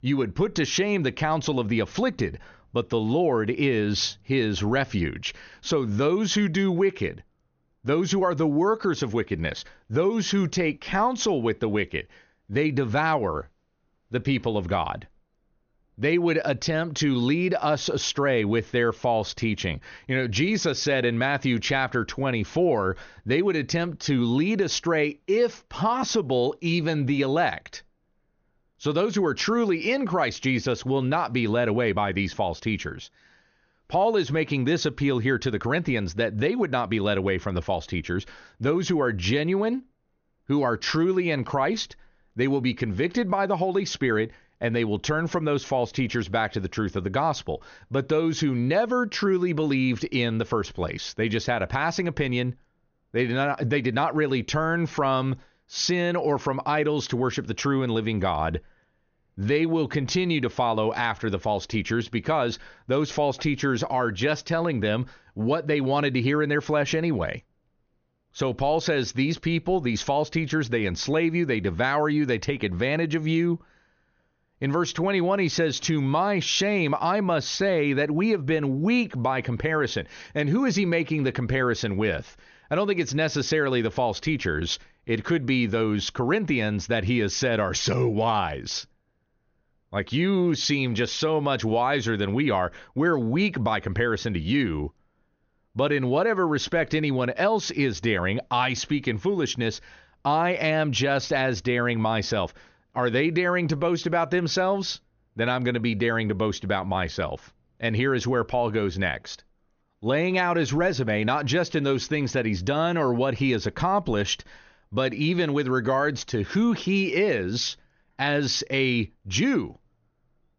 you would put to shame the counsel of the afflicted. But the Lord is his refuge. So those who do wicked, those who are the workers of wickedness, those who take counsel with the wicked, they devour the people of God. They would attempt to lead us astray with their false teaching. You know, Jesus said in Matthew chapter 24, they would attempt to lead astray, if possible, even the elect. So those who are truly in Christ Jesus will not be led away by these false teachers. Paul is making this appeal here to the Corinthians that they would not be led away from the false teachers. Those who are genuine, who are truly in Christ, they will be convicted by the Holy Spirit, and they will turn from those false teachers back to the truth of the gospel. But those who never truly believed in the first place, they just had a passing opinion. They did not, they did not really turn from sin or from idols to worship the true and living God. They will continue to follow after the false teachers because those false teachers are just telling them what they wanted to hear in their flesh anyway. So, Paul says, These people, these false teachers, they enslave you, they devour you, they take advantage of you. In verse 21, he says, To my shame, I must say that we have been weak by comparison. And who is he making the comparison with? I don't think it's necessarily the false teachers, it could be those Corinthians that he has said are so wise. Like, you seem just so much wiser than we are. We're weak by comparison to you. But in whatever respect anyone else is daring, I speak in foolishness, I am just as daring myself. Are they daring to boast about themselves? Then I'm going to be daring to boast about myself. And here is where Paul goes next laying out his resume, not just in those things that he's done or what he has accomplished, but even with regards to who he is as a Jew